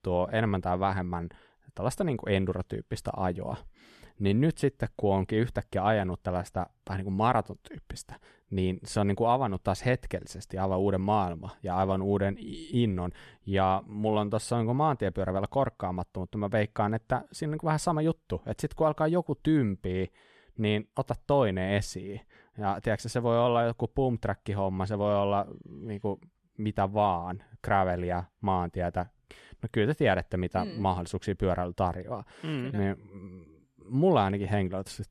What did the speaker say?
enemmän tai vähemmän tällaista niin enduro ajoa, niin nyt sitten, kun onkin yhtäkkiä ajanut tällaista vähän niin kuin niin se on niin kuin avannut taas hetkellisesti aivan uuden maailman ja aivan uuden innon. Ja mulla on tuossa niin maantiepyörä vielä korkkaamattomuutta, mutta mä veikkaan, että siinä on niin kuin vähän sama juttu. Että sitten, kun alkaa joku tympiä, niin ota toinen esiin. Ja tiedätkö, se voi olla joku pumptrack-homma, se voi olla... Niin kuin mitä vaan, gravelia, maantietä. No kyllä, te tiedätte, mitä mm. mahdollisuuksia pyöräily tarjoaa. Mm. Niin mulla ainakin henkilökohtaisesti